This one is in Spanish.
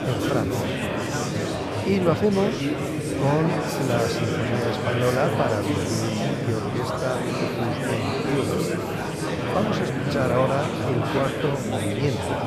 en Francia. Y lo hacemos con la Sinfonía Española para Violín y Orquesta Opus 21. Vamos a escuchar ahora el cuarto movimiento,